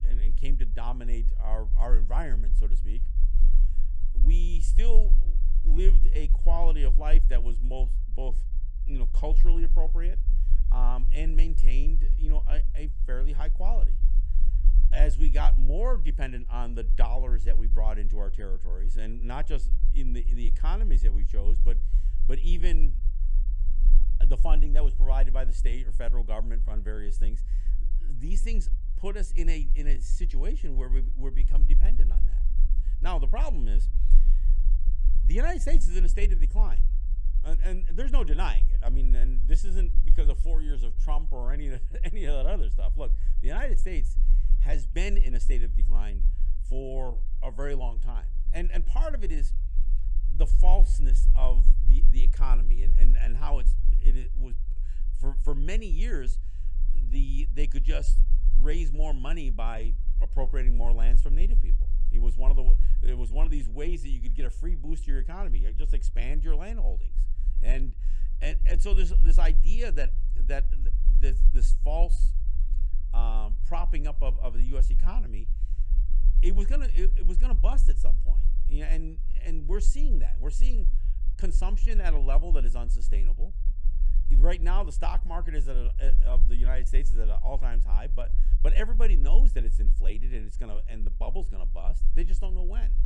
and and came to dominate our our environment, so to speak. We still lived a quality of life that was most, both you know, culturally appropriate um, and maintained you know a, a fairly high quality as we got more dependent on the dollars that we brought into our territories, and not just in the, in the economies that we chose, but, but even the funding that was provided by the state or federal government on various things. these things put us in a, in a situation where we were become dependent on that. Now, the problem is the United States is in a state of decline. And, and there's no denying it. I mean, and this isn't because of four years of Trump or any, any of that other stuff. Look, the United States has been in a state of decline for a very long time. And, and part of it is the falseness of the, the economy and, and, and how it's, it, it was, for, for many years, the, they could just raise more money by appropriating more lands from native people. It was one of the, it was one of these ways that you could get a free boost to your economy, you just expand your land holdings. and, and, and so this idea that that this false um, propping up of, of the US economy, it was gonna, it, it was gonna bust at some point. You know, and, and we're seeing that. We're seeing consumption at a level that is unsustainable right now the stock market is at a, of the united states is at an all-time high, but, but everybody knows that it's inflated and, it's gonna, and the bubble's going to bust. they just don't know when.